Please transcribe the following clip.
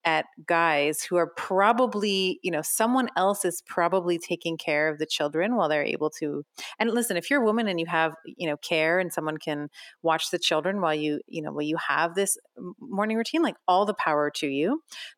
at guys who are probably, you know, someone else is probably taking care of the children while they're able to. And listen, if you're a woman and you have, you know, care and someone can watch the children while you, you know, while you have this morning routine, like all the power to you.